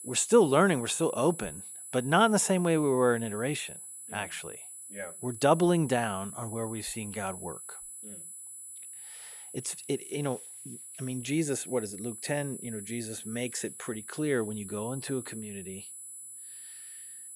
We're still learning, we're still open, but not in the same way we were in iteration, mm. actually. Yeah. We're doubling down on where we've seen God work. Mm. It's it, you know. I mean Jesus, what is it? Luke 10? you know Jesus makes it pretty clear when you go into a community,